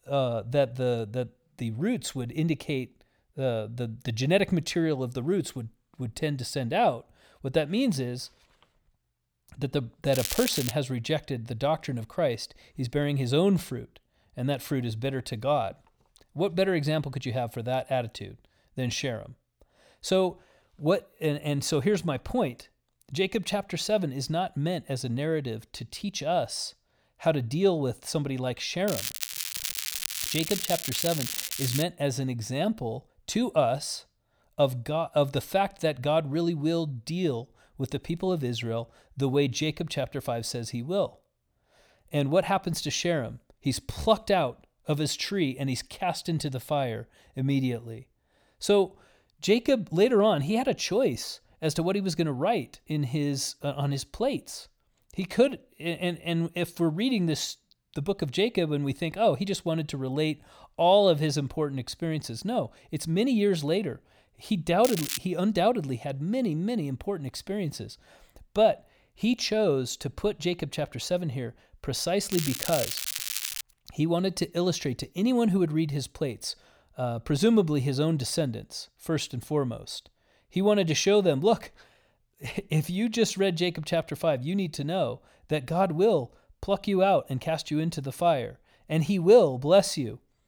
uh, that the, the, the roots would indicate, uh, the, the genetic material of the roots would, would tend to send out what that means is that, the, that a person has rejected the doctrine of christ he's bearing his own fruit and that fruit is bitter to god what better example could you have for that attitude than Sherem? so what and, and so here's my point jacob chapter seven is not meant as a narrative to teach us how to deal with somebody like Sherem. jacob chapter seven is meant as an example to us of God, of the fact that God really will deal with the people of Israel the way Jacob chapter 5 says he will. And what happens to Sherem? He's plucked out of his tree and he's cast into the fire immediately. So, Jacob later on, he had a choice as to what he was going to write in his uh, on his plates. He could and and if we're reading this the Book of Jacob, and we think, oh, he just wanted to relate all of his important experiences. No, it's many years later. He doubtedly, he undoubtedly had many, many important experiences, but he chose to put Jacob chapter seven here precisely because he wanted to illustrate to anyone who would read his plates, uh, presumably his own descendants first and foremost. He wanted to show them, look, if you just read Jacob chapter five, you need to know that God will. Pluck you out and cast you into the fire, and he will bless you.